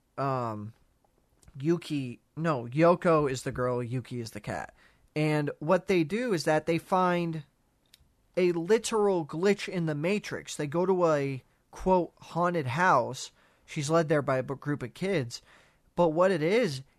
um Yuki no Yoko is the girl, Yuki is the cat, and what they do is that they find a literal glitch in the matrix they go to a quote haunted house she's led there by a group of kids but what it is